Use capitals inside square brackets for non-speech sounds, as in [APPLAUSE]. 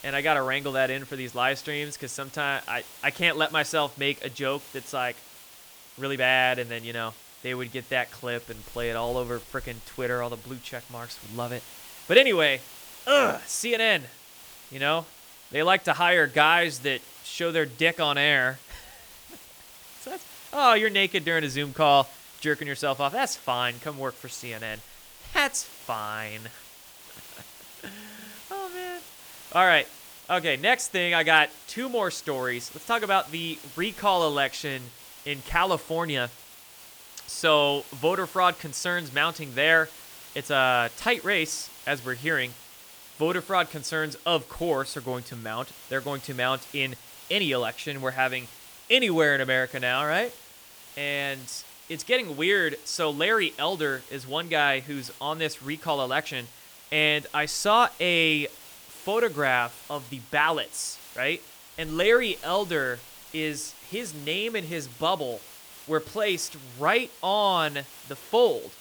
and i got to wrangle that in for these live streams because sometimes I, I can't let myself make a joke that's like really bad and then you know they would get that clip and play it all over frickin' twitter all the blue check marks would love it but anyway ugh, cnn you know they like to hire guys that show their dick on air [LAUGHS] so that's oh you're naked during a zoom call jerking yourself off that's fine come work for cnn that's fine [LAUGHS] oh man all right. Okay. Next thing, I got two more stories. Let's talk about the recall election in California. So, voter fraud concerns mounting there. It's a tight race, as we're hearing. Voter fraud concerns, of course, are going to mount. They're going to mount in any election we're having anywhere in America now, right? And it's getting weird. So, Larry Elder is one guy who's on this recall election. And I saw a photograph of the ballots, right? And Larry Elder is his name and his bubble were placed right on the fold,